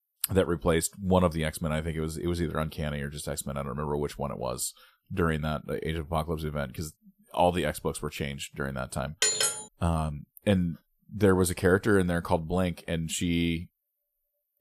that replaced one of the X Men. I think it was it was either Uncanny or just X Men. I don't remember which one it was during that Age of Apocalypse event because all the X books were changed during that time um, and. There was a character in there called Blink, and she